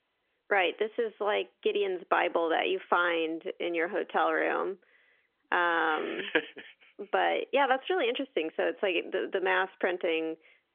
Right. This is like Gideon's Bible that you find in your hotel room. Um, but yeah, that's really interesting. So it's like the, the mass printing